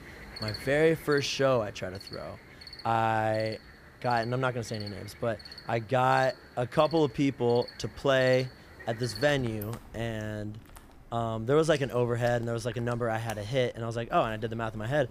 my very first show I try to throw, I got, and I'm not going to say any names, but I got a couple of people to play at this venue. And um, there was like an overhead and there was like a number I had to hit. And I was like, oh, and I did the math in my head.